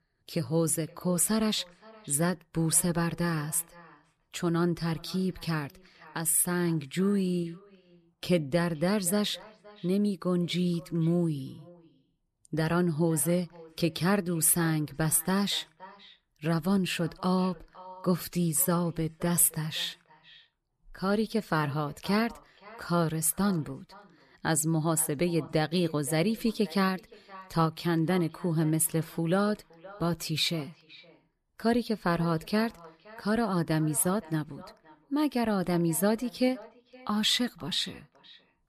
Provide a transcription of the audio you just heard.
که حوزه کوسرش زد بوسه برده است چونان ترکیب کرد از سنگ جویی که در درزش نمیگنجید گنجید موی در آن حوزه که کرد و سنگ بستش روان شد آب گفتی زاب دستش کاری که فرهاد کرد کارستان بود از محاسبه دقیق و ظریفی که کرد تا کندن کوه مثل فولاد با تیشه کاری که فرهاد کرد کار آدمیزاد نبود مگر آدمیزادی که عاشق باشه